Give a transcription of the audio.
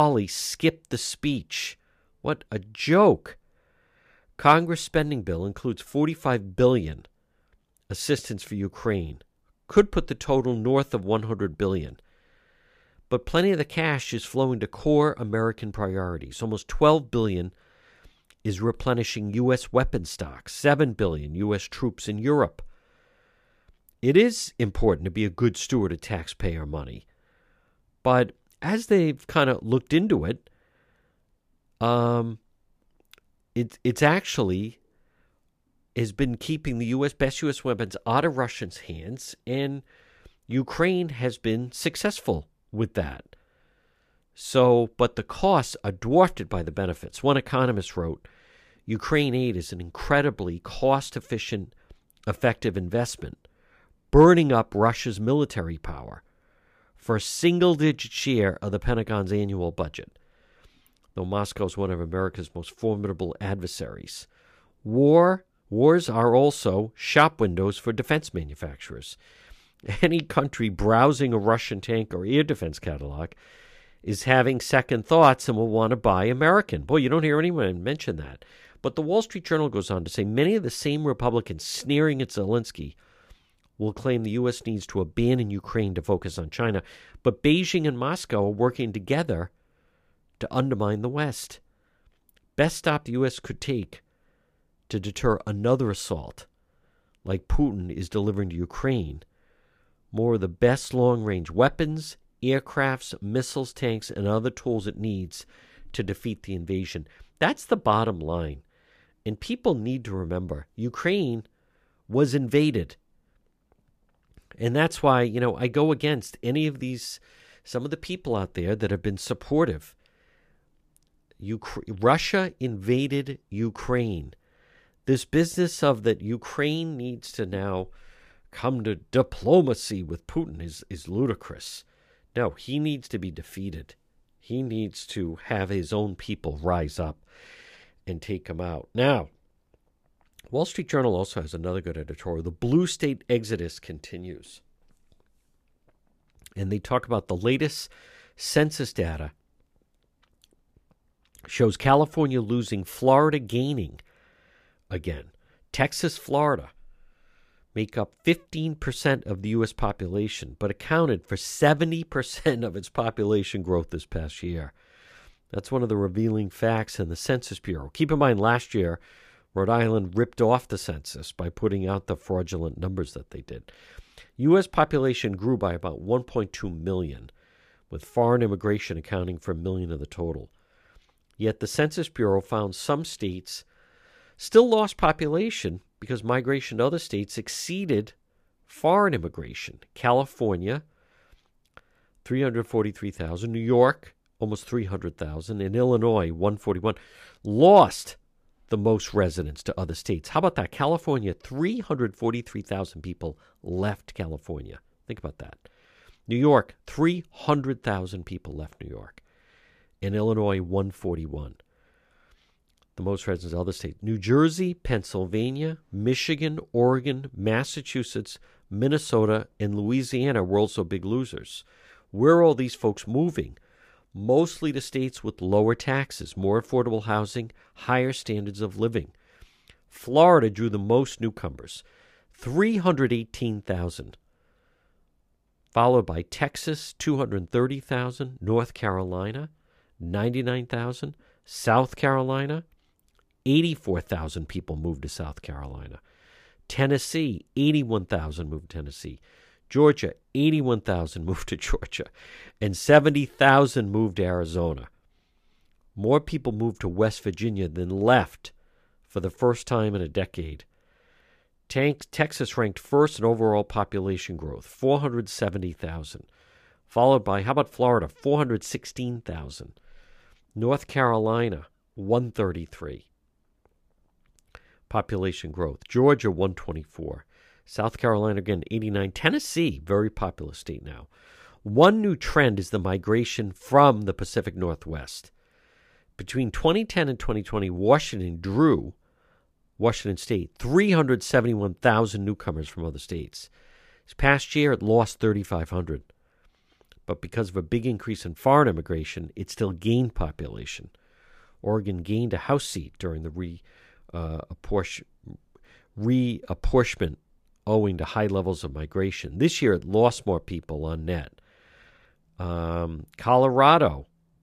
skipped the speech. What a joke. Congress spending bill includes 45 billion assistance for Ukraine. Could put the total north of 100 billion. But plenty of the cash is flowing to core American priorities. Almost 12 billion is replenishing U.S. weapon stocks, 7 billion U.S. troops in Europe. It is important to be a good steward of taxpayer money. But as they've kind of looked into it, um, it's, it's actually has been keeping the U.S., best U.S. weapons out of Russians' hands, and Ukraine has been successful with that. So, but the costs are dwarfed by the benefits. One economist wrote, Ukraine aid is an incredibly cost-efficient, effective investment, burning up Russia's military power for a single-digit share of the Pentagon's annual budget moscow is one of america's most formidable adversaries. war, wars are also shop windows for defense manufacturers. any country browsing a russian tank or air defense catalog is having second thoughts and will want to buy american. boy, you don't hear anyone mention that. but the wall street journal goes on to say many of the same republicans sneering at zelensky will claim the u.s. needs to abandon ukraine to focus on china. but beijing and moscow are working together. To undermine the West. Best stop the US could take to deter another assault like Putin is delivering to Ukraine. More of the best long range weapons, aircrafts, missiles, tanks, and other tools it needs to defeat the invasion. That's the bottom line. And people need to remember Ukraine was invaded. And that's why, you know, I go against any of these, some of the people out there that have been supportive. Ukraine, Russia invaded Ukraine. This business of that Ukraine needs to now come to diplomacy with Putin is, is ludicrous. No, he needs to be defeated. He needs to have his own people rise up and take him out. Now, Wall Street Journal also has another good editorial. The Blue State Exodus continues. And they talk about the latest census data. Shows California losing, Florida gaining again. Texas, Florida make up 15% of the U.S. population, but accounted for 70% of its population growth this past year. That's one of the revealing facts in the Census Bureau. Keep in mind, last year, Rhode Island ripped off the census by putting out the fraudulent numbers that they did. U.S. population grew by about 1.2 million, with foreign immigration accounting for a million of the total yet the census bureau found some states still lost population because migration to other states exceeded foreign immigration california 343000 new york almost 300000 and illinois 141 lost the most residents to other states how about that california 343000 people left california think about that new york 300000 people left new york and Illinois, 141. The most residents of the other states. New Jersey, Pennsylvania, Michigan, Oregon, Massachusetts, Minnesota, and Louisiana were also big losers. Where are all these folks moving? Mostly to states with lower taxes, more affordable housing, higher standards of living. Florida drew the most newcomers, 318,000. Followed by Texas, 230,000. North Carolina, 99,000. South Carolina, 84,000 people moved to South Carolina. Tennessee, 81,000 moved to Tennessee. Georgia, 81,000 moved to Georgia. And 70,000 moved to Arizona. More people moved to West Virginia than left for the first time in a decade. Tank, Texas ranked first in overall population growth, 470,000. Followed by, how about Florida, 416,000? North Carolina, 133 population growth. Georgia, 124. South Carolina, again, 89. Tennessee, very popular state now. One new trend is the migration from the Pacific Northwest. Between 2010 and 2020, Washington drew, Washington State, 371,000 newcomers from other states. This past year, it lost 3,500. But because of a big increase in foreign immigration, it still gained population. Oregon gained a House seat during the re- uh, apportion- reapportionment owing to high levels of migration. This year it lost more people on net. Um, Colorado,